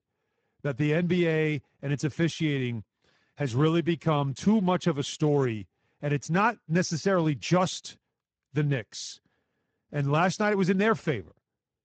That the NBA and its officiating has really become too much of a story. And it's not necessarily just the Knicks. And last night it was in their favor.